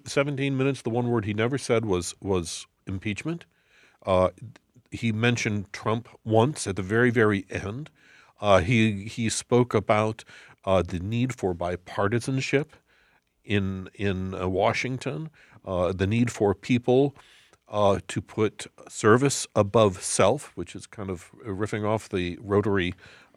seventeen minutes, the one word he never said was was impeachment. Uh, he mentioned Trump once at the very very end. Uh, he he spoke about. Uh, the need for bipartisanship in in uh, Washington, uh, the need for people uh, to put service above self, which is kind of riffing off the rotary